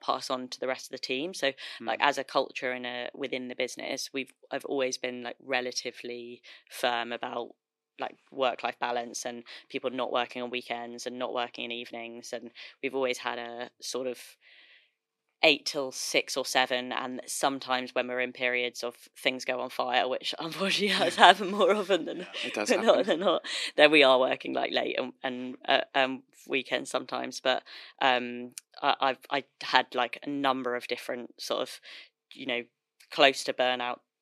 pass on to the rest of the team so mm-hmm. like as a culture in a, within the business we've i've always been like relatively firm about like work life balance and people not working on weekends and not working in evenings and we've always had a sort of Eight till six or seven, and sometimes when we're in periods of things go on fire, which unfortunately has yeah. happened more often than yeah. it does not, not. Then we are working like late and and, uh, and weekends sometimes. But um, I, I've I had like a number of different sort of you know close to burnout